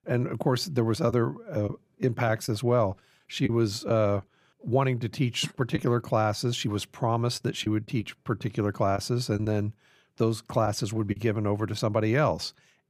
and of course there was other uh, impacts as well she was uh, wanting to teach particular classes she was promised that she would teach particular classes and then those classes would be given over to somebody else